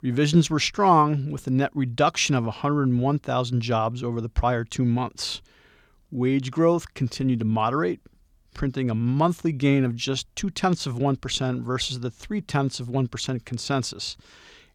Revisions were strong with a net reduction of 101,000 jobs over the prior two months. Wage growth continued to moderate, printing a monthly gain of just two tenths of 1% versus the three tenths of 1% consensus.